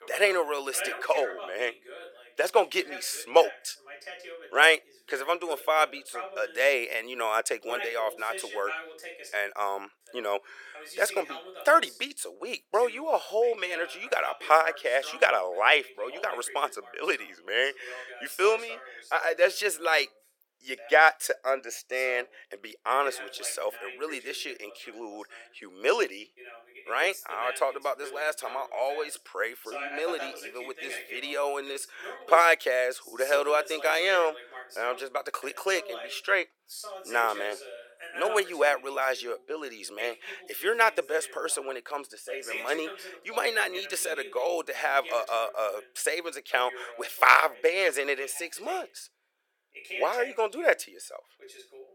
that ain't a realistic goal man that's gonna get me smoked right because if i'm doing five beats a, a day and you know i take one day off not to work and um you know that's gonna be 30 beats a week, bro. You a whole manager. You got a podcast. You got a life, bro. You got responsibilities, man. You feel me? I, I, that's just like you got to understand and be honest with yourself. And really, this should include humility, right? I talked about this last time. I always pray for humility, even with this video and this podcast. Who the hell do I think I am? And I'm just about to click, click, and be straight. Nah, man no way you at realize your abilities man if you're not the best person when it comes to saving money you might not need to set a goal to have a, a, a savings account with five bands in it in six months why are you gonna do that to yourself